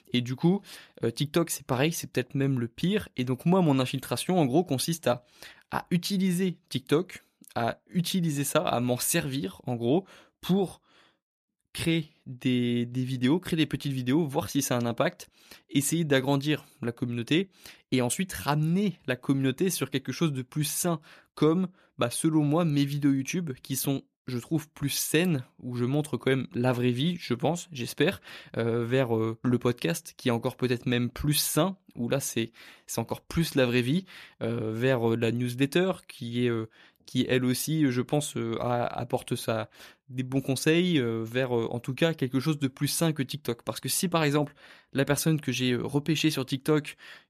et du coup euh, TikTok c'est pareil c'est peut-être même le pire et donc moi mon infiltration en gros consiste à à utiliser TikTok à utiliser ça à m'en servir en gros pour Créer des, des vidéos, créer des petites vidéos, voir si ça a un impact, essayer d'agrandir la communauté et ensuite ramener la communauté sur quelque chose de plus sain comme bah selon moi mes vidéos YouTube qui sont je trouve plus saines, où je montre quand même la vraie vie je pense, j'espère, euh, vers euh, le podcast qui est encore peut-être même plus sain. Ou là, c'est c'est encore plus la vraie vie euh, vers la newsletter qui est euh, qui elle aussi, je pense, euh, a, apporte ça des bons conseils euh, vers euh, en tout cas quelque chose de plus sain que TikTok. Parce que si par exemple la personne que j'ai repêché sur TikTok euh,